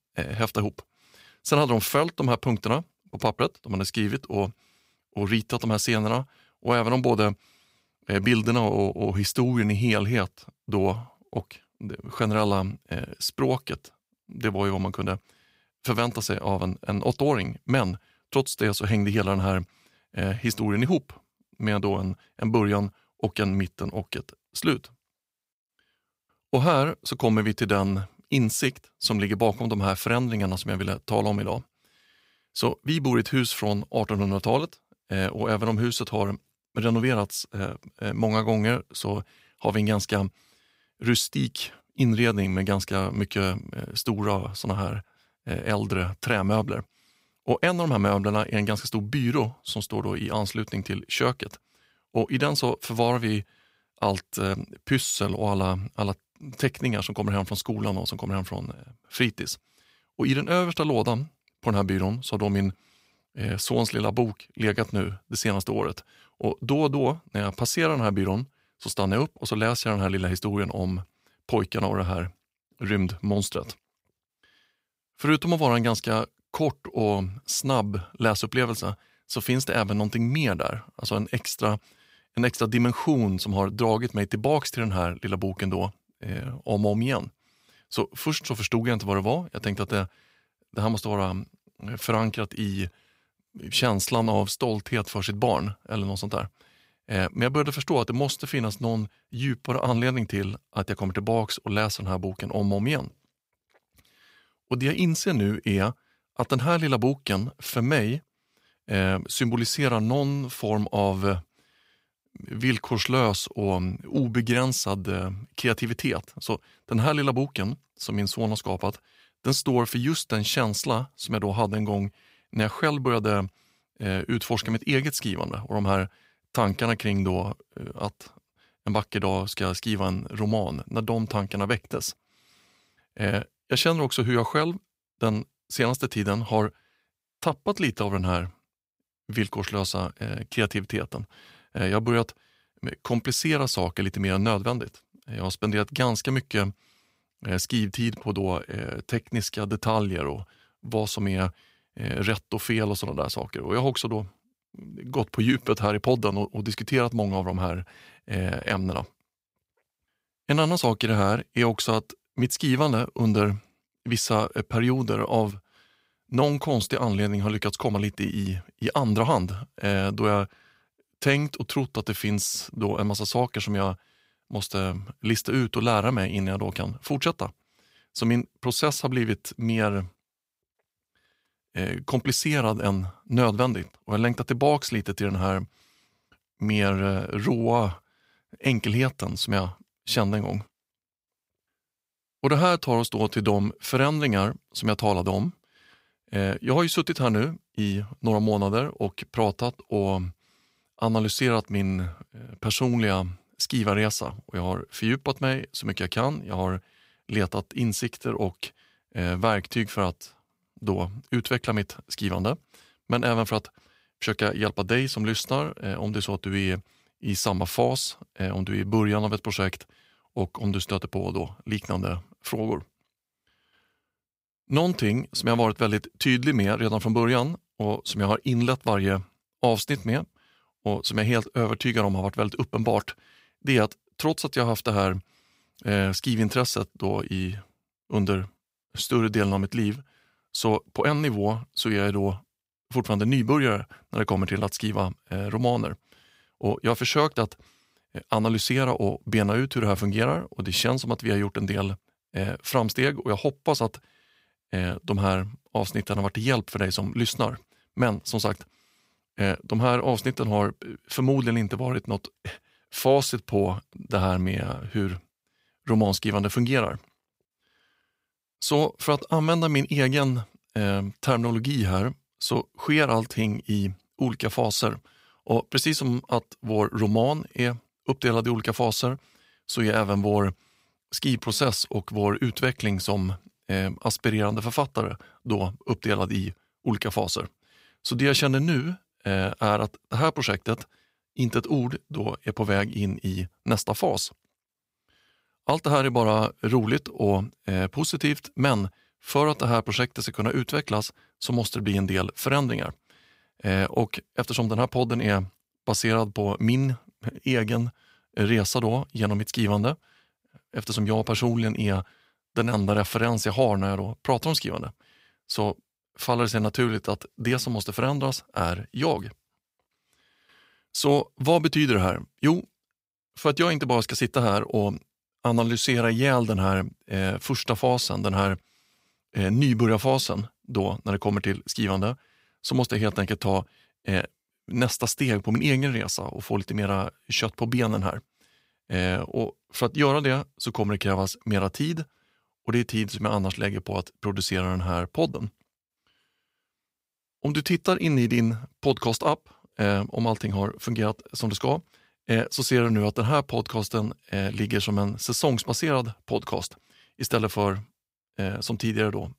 häfta ihop. Sen hade de följt de här punkterna på pappret, de hade skrivit och, och ritat de här scenerna. Och även om både bilderna och, och historien i helhet då och det generella språket, det var ju vad man kunde förvänta sig av en, en åttaåring. Men trots det så hängde hela den här eh, historien ihop med då en, en början och en mitten och ett slut. Och här så kommer vi till den insikt som ligger bakom de här förändringarna som jag ville tala om idag. Så vi bor i ett hus från 1800-talet och även om huset har renoverats många gånger så har vi en ganska rustik inredning med ganska mycket stora sådana här äldre trämöbler. Och En av de här möblerna är en ganska stor byrå som står då i anslutning till köket. Och I den så förvarar vi allt pussel och alla, alla teckningar som kommer hem från skolan och som kommer hem från fritids. Och I den översta lådan på den här byrån så har då min sons lilla bok legat nu det senaste året. Och då och då när jag passerar den här byrån så stannar jag upp och så läser jag den här lilla historien om pojkarna och det här rymdmonstret. Förutom att vara en ganska kort och snabb läsupplevelse så finns det även någonting mer där. Alltså en extra, en extra dimension som har dragit mig tillbaks till den här lilla boken då eh, om och om igen. Så först så förstod jag inte vad det var. Jag tänkte att det det här måste vara förankrat i känslan av stolthet för sitt barn. Eller något sånt där. sånt Men jag började förstå att det måste finnas någon djupare anledning till att jag kommer tillbaka och läser den här boken om och om igen. Och Det jag inser nu är att den här lilla boken för mig symboliserar någon form av villkorslös och obegränsad kreativitet. Så den här lilla boken som min son har skapat den står för just den känsla som jag då hade en gång när jag själv började utforska mitt eget skrivande och de här tankarna kring då att en vacker dag ska jag skriva en roman, när de tankarna väcktes. Jag känner också hur jag själv den senaste tiden har tappat lite av den här villkorslösa kreativiteten. Jag har börjat komplicera saker lite mer än nödvändigt. Jag har spenderat ganska mycket skrivtid på då, eh, tekniska detaljer och vad som är eh, rätt och fel och sådana där saker. Och Jag har också då gått på djupet här i podden och, och diskuterat många av de här eh, ämnena. En annan sak i det här är också att mitt skrivande under vissa eh, perioder av någon konstig anledning har lyckats komma lite i, i andra hand. Eh, då jag tänkt och trott att det finns då en massa saker som jag måste lista ut och lära mig innan jag då kan fortsätta. Så min process har blivit mer komplicerad än nödvändigt och jag längtar tillbaks lite till den här mer råa enkelheten som jag kände en gång. Och Det här tar oss då till de förändringar som jag talade om. Jag har ju suttit här nu i några månader och pratat och analyserat min personliga Skriva resa. och jag har fördjupat mig så mycket jag kan. Jag har letat insikter och eh, verktyg för att då utveckla mitt skrivande, men även för att försöka hjälpa dig som lyssnar eh, om det är så att du är i samma fas, eh, om du är i början av ett projekt och om du stöter på då liknande frågor. Någonting som jag varit väldigt tydlig med redan från början och som jag har inlett varje avsnitt med och som jag är helt övertygad om har varit väldigt uppenbart det är att trots att jag har haft det här eh, skrivintresset då i, under större delen av mitt liv, så på en nivå så är jag då fortfarande nybörjare när det kommer till att skriva eh, romaner. Och jag har försökt att analysera och bena ut hur det här fungerar och det känns som att vi har gjort en del eh, framsteg och jag hoppas att eh, de här avsnitten har varit till hjälp för dig som lyssnar. Men som sagt, eh, de här avsnitten har förmodligen inte varit något facit på det här med hur romanskrivande fungerar. Så för att använda min egen eh, terminologi här så sker allting i olika faser. Och precis som att vår roman är uppdelad i olika faser så är även vår skrivprocess och vår utveckling som eh, aspirerande författare då uppdelad i olika faser. Så det jag känner nu eh, är att det här projektet inte ett ord då är på väg in i nästa fas. Allt det här är bara roligt och eh, positivt, men för att det här projektet ska kunna utvecklas så måste det bli en del förändringar. Eh, och eftersom den här podden är baserad på min egen resa då, genom mitt skrivande, eftersom jag personligen är den enda referens jag har när jag då pratar om skrivande, så faller det sig naturligt att det som måste förändras är jag. Så vad betyder det här? Jo, för att jag inte bara ska sitta här och analysera ihjäl den här eh, första fasen, den här eh, nybörjarfasen, då, när det kommer till skrivande, så måste jag helt enkelt ta eh, nästa steg på min egen resa och få lite mera kött på benen här. Eh, och För att göra det så kommer det krävas mera tid och det är tid som jag annars lägger på att producera den här podden. Om du tittar in i din podcast-app, om allting har fungerat som det ska, så ser du nu att den här podcasten ligger som en säsongsbaserad podcast istället för som tidigare då